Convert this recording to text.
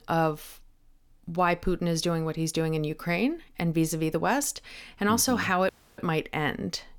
of. Why Putin is doing what he's doing in Ukraine and vis a vis the West, and also mm-hmm. how it might end.